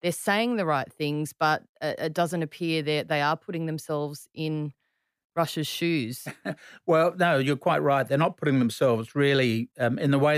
they're saying the right things, but it doesn't appear that they are putting themselves in. Russia's shoes. well, no, you're quite right. They're not putting themselves really um, in the way